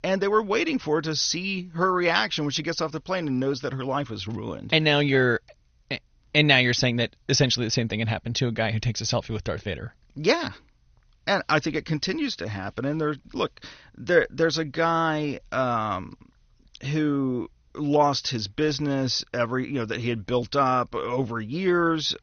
and they were waiting for her to see her reaction when she gets off the plane and knows that her life was ruined and now you're and now you're saying that essentially the same thing had happened to a guy who takes a selfie with Darth Vader yeah and I think it continues to happen and there look there there's a guy um, who Lost his business every, you know, that he had built up over years